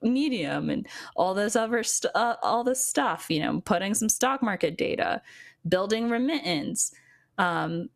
medium and all this other stuff uh, all this stuff, you know, putting some stock market data, building remittance, um,